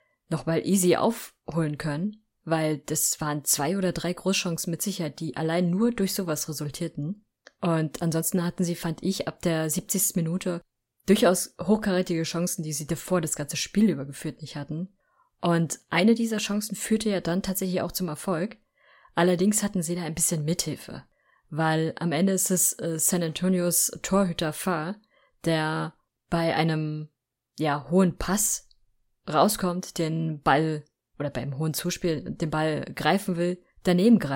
nochmal easy aufholen können, weil das waren zwei oder drei Großchancen mit Sicherheit, die allein nur durch sowas resultierten. Und ansonsten hatten sie, fand ich, ab der 70. Minute durchaus hochkarätige Chancen, die sie davor das ganze Spiel übergeführt nicht hatten. Und eine dieser Chancen führte ja dann tatsächlich auch zum Erfolg. Allerdings hatten sie da ein bisschen Mithilfe, weil am Ende ist es San Antonio's Torhüter Farr, der bei einem ja hohen Pass rauskommt den Ball oder beim hohen Zuspiel den Ball greifen will daneben